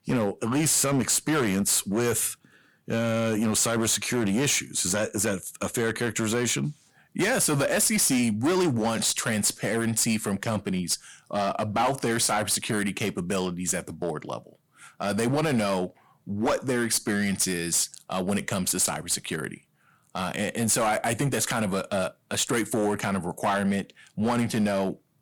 you know at least some experience with uh, you know cybersecurity issues. Is that is that a fair characterization? Yeah. So the SEC really wants transparency from companies uh, about their cybersecurity capabilities at the board level. Uh, they want to know. What their experience is uh, when it comes to cybersecurity. Uh, and, and so I, I think that's kind of a, a, a straightforward kind of requirement, wanting to know